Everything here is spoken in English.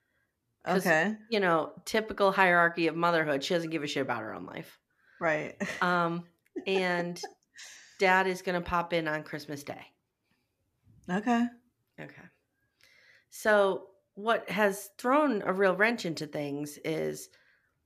Okay. You know, typical hierarchy of motherhood. She doesn't give a shit about her own life. Right. Um and Dad is gonna pop in on Christmas Day. Okay. Okay. So what has thrown a real wrench into things is